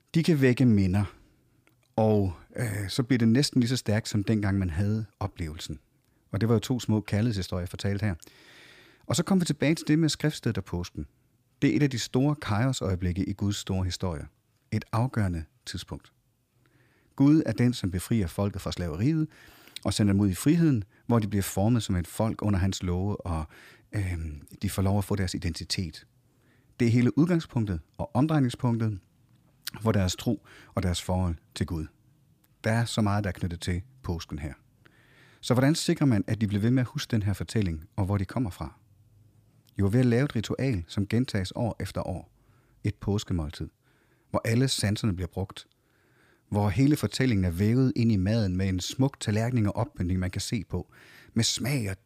de kan vække minder. Og øh, så bliver det næsten lige så stærkt, som dengang man havde oplevelsen. Og det var jo to små jeg fortalt her. Og så kommer vi tilbage til det med skriftstedet og posten. Det er et af de store kajosøjeblikke i Guds store historie. Et afgørende tidspunkt. Gud er den, som befrier folket fra slaveriet og sender dem ud i friheden, hvor de bliver formet som et folk under hans love, og øh, de får lov at få deres identitet. Det er hele udgangspunktet og omdrejningspunktet for deres tro og deres forhold til Gud. Der er så meget, der er knyttet til påsken her. Så hvordan sikrer man, at de bliver ved med at huske den her fortælling, og hvor de kommer fra? Jo, ved at lave et ritual, som gentages år efter år. Et påskemåltid, hvor alle sanserne bliver brugt, hvor hele fortællingen er vævet ind i maden med en smuk tallerken og opbygning man kan se på. Med smag og